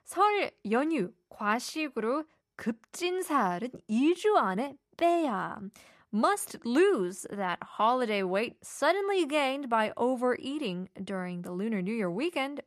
설 연휴 과식으로 급찐 살은 2주 안에 빼야. Must lose that holiday weight suddenly gained by overeating during the Lunar New Year weekend